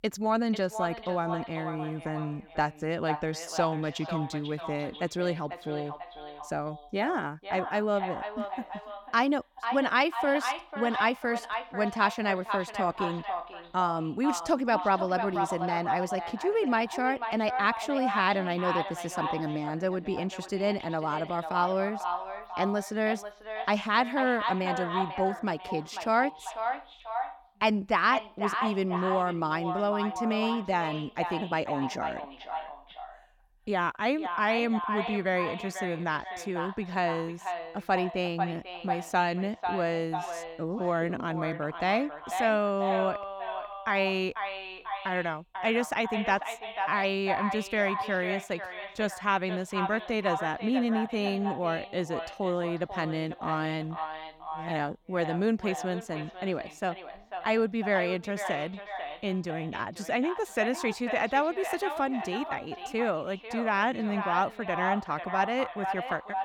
it's more than just like, oh, I'm an Aries and that's it. Like, there's so much you can do with it. That's really helpful. So, yeah, I, I love it. I know when I first, when I first, when Tasha and I were first talking, um, we were just talking about Bravo celebrities And then I was like, could you read my chart? And I actually had, and I know that this is something Amanda would be interested in and a lot of our followers and listeners, I had her, Amanda, read both my kids' charts and that was even more mind-blowing to me than i think my own chart. Yeah, i i would be very interested in that too because a funny thing my son was Ooh. born on my birthday. So i i don't know. I just i think that's i am just very curious like just having the same birthday does that mean anything or is it totally dependent on yeah. you know where the moon placements and anyway, so I would be very interested in doing that. Just, I think the sinistry too, that, that would be such a fun date night too. Like do that and then go out for dinner and talk about it with your partner.